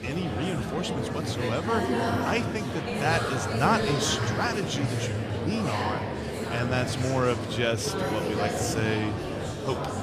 any reinforcements whatsoever? I think that that is not a strategy that you lean on. And that's more of just what we like to say hope,